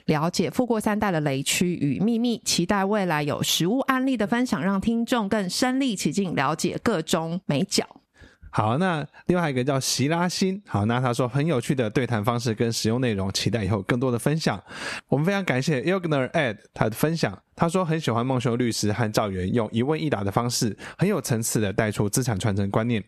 了解富过三代的雷区与秘密，期待未来有实物案例的分享，让听众更身临其境了解各种美角。好，那另外一个叫席拉新，好，那他说很有趣的对谈方式跟实用内容，期待以后更多的分享。我们非常感谢 Yogner Ed 他的分享，他说很喜欢孟修律师和赵元用一问一答的方式，很有层次的带出资产传承观念